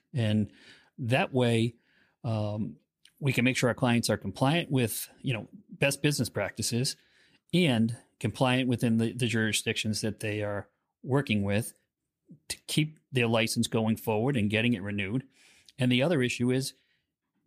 And that way um, we can make sure our clients are compliant with, you know, best business practices and compliant within the, the jurisdictions that they are working with to keep their license going forward and getting it renewed. And the other issue is